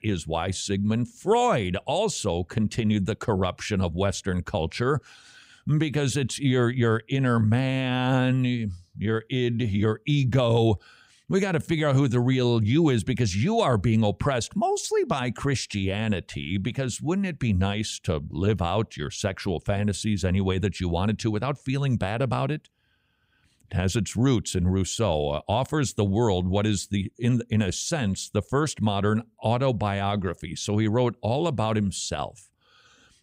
is why Sigmund Freud also continued the corruption of western culture because it's your your inner man your id your ego we got to figure out who the real you is because you are being oppressed mostly by christianity because wouldn't it be nice to live out your sexual fantasies any way that you wanted to without feeling bad about it has its roots in Rousseau, offers the world what is the, in, in a sense, the first modern autobiography. So he wrote all about himself.